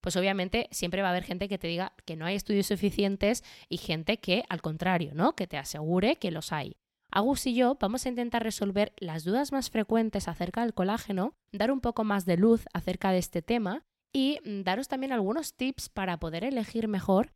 pues obviamente siempre va a haber gente que te diga que no hay estudios suficientes y gente que al contrario no que te asegure que los hay Agus y yo vamos a intentar resolver las dudas más frecuentes acerca del colágeno, dar un poco más de luz acerca de este tema y daros también algunos tips para poder elegir mejor